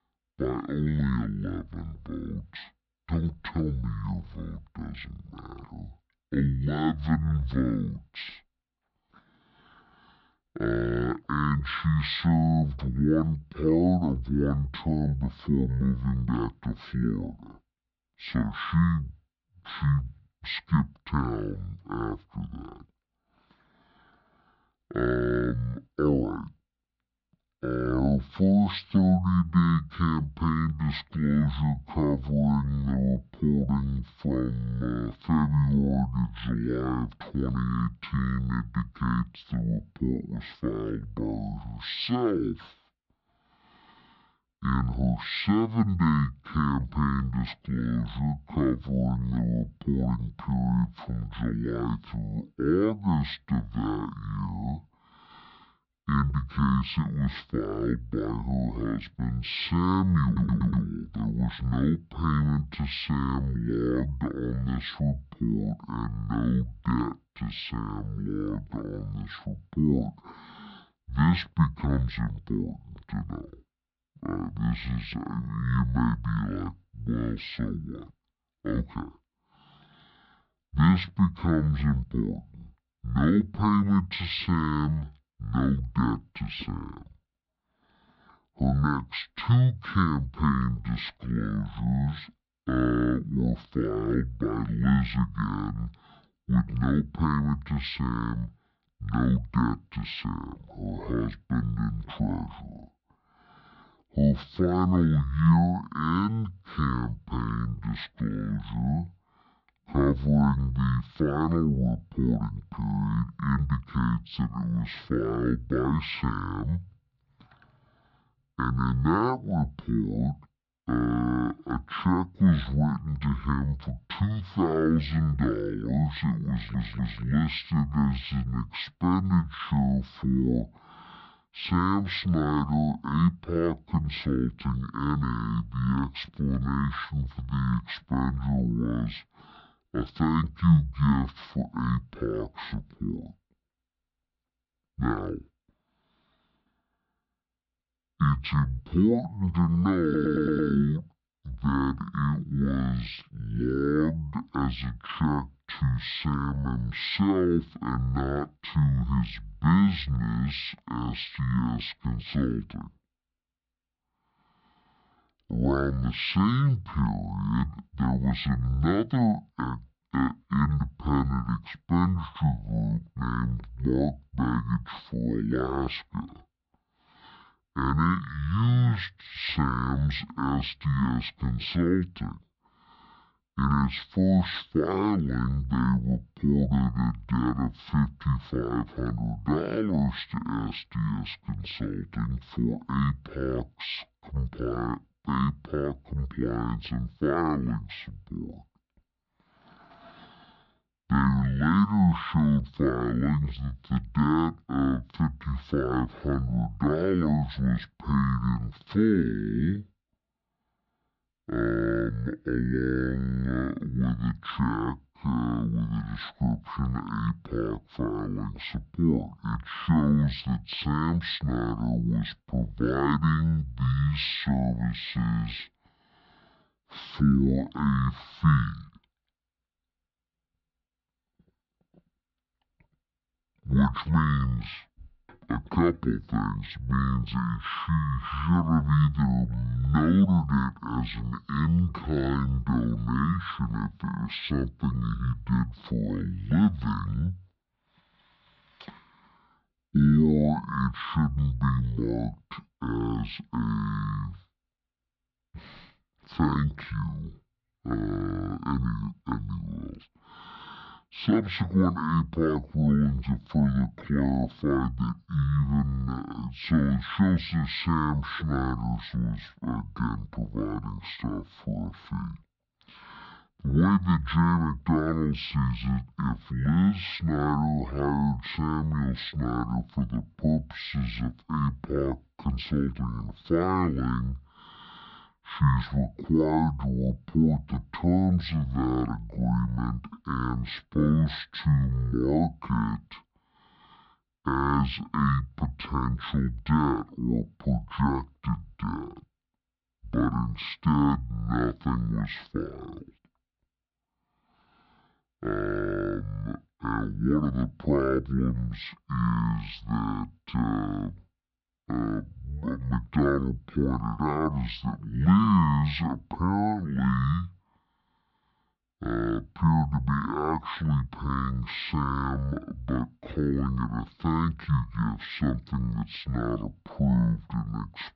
by only 11 votes. Don't tell me your vote doesn't matter. 11 votes. Uh, and she served one part of one term before moving back to Florida. So she, she skipped town after that. Um, all right. Uh, her first 30 day campaign disclosure covering the reporting from uh, February to July of 2018 indicates the report was filed by herself in her 7-day campaign disclosure covering the reporting period from July through August of that year indicates it was filed by her husband Samuel there was no payment to Sam logged on this report and no debt to Sam logged on this report this becomes important to know uh, this is I mean, you may be like well so what okay this becomes important no payment to Sam no debt to Sam her next two campaign disclosures uh, were filed by Liz again with no payment to Sam no debt to Sam her husband and treasurer her final year end campaign disclosure covering the final reporting period indicates that it was filed by Sam. And in that report, uh, a check was written to him for $2,000. It was listed as an expenditure for Sam Snyder, APOC Consulting, NA. The explanation for the expenditure was a thank you gift for APOC support. Now, it's important to note that it was logged as a check to Sam himself and not to his business, SDS Consulting. Around the same period, there was another independent expenditure group named Mark Baggage for Alaska, and it used SAM's SDS Consulting. In its first filing, they reported a debt of $5,500 to SDS Consulting for APOC's compli- APOC compliance and filing support. They later showed filings that the debt of $5,500 was paid in full. Um, along uh, with a check uh, with a description apoc filing support it shows that sam snyder was providing these services for a fee which means a couple things it means it, she should have either noted it as an in-kind donation if it was something he did for a living or it shouldn't be marked as a thank you uh, any, any wills. Subsequent APOC rulings have further clarified that even so it shows that Sam Schneider's was again providing stuff for a fee. The way that Jay McDonald sees it, if Liz Snyder hired Samuel Snyder for the purposes of APOC consulting and filing, she's required to report the terms of that agreement and supposed to mark it as a potential debt or projected debt. But instead, nothing was filed. Um, and one of the problems is that. Uh, uh, McDonald pointed out is that Liz apparently uh, appeared to be actually paying Sam, but calling it a thank you gift, something that's not approved—an